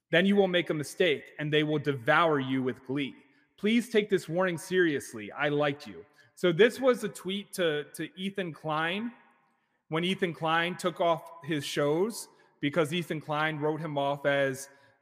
Then you will make a mistake, and they will devour you with glee. Please take this warning seriously. I liked you. So this was a tweet to to Ethan Klein when Ethan Klein took off his shows because Ethan Klein wrote him off as